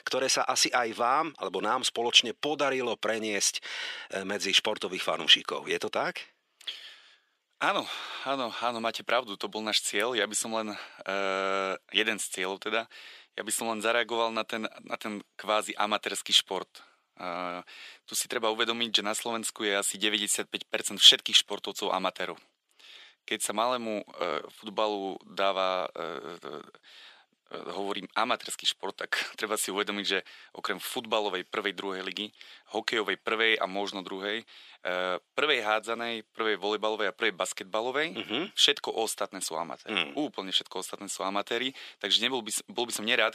ktoré sa asi aj vám, alebo nám spoločne podarilo preniesť medzi športových fanúšikov. Je to tak? Áno, áno, áno, máte pravdu, to bol náš cieľ. Ja by som len, jeden z cieľov teda, ja by som len zareagoval na ten, na ten kvázi amatérsky šport tu si treba uvedomiť, že na Slovensku je asi 95% všetkých športovcov amatérov. Keď sa malému e, futbalu dáva, e, e, hovorím, amatérsky šport, tak treba si uvedomiť, že okrem futbalovej prvej, druhej ligy, hokejovej prvej a možno druhej... Uh, prvej hádzanej, prvej volejbalovej a prvej basketbalovej, uh-huh. všetko ostatné sú amatéri. Uh-huh. Úplne všetko ostatné sú amatéry. takže nebol by bol by som nerád,